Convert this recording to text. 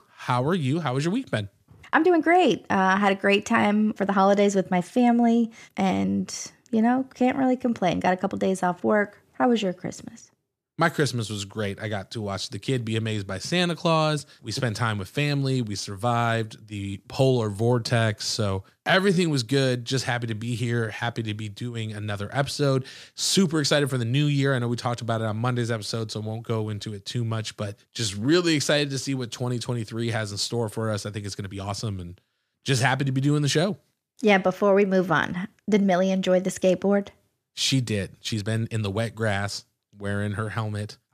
How are you? How was your week, been? I'm doing great. Uh, I had a great time for the holidays with my family, and you know, can't really complain. Got a couple days off work. How was your Christmas? My Christmas was great. I got to watch the kid be amazed by Santa Claus. We spent time with family. We survived the polar vortex. So everything was good. Just happy to be here. Happy to be doing another episode. Super excited for the new year. I know we talked about it on Monday's episode, so I won't go into it too much, but just really excited to see what 2023 has in store for us. I think it's going to be awesome and just happy to be doing the show. Yeah, before we move on, did Millie enjoy the skateboard? She did. She's been in the wet grass wearing her helmet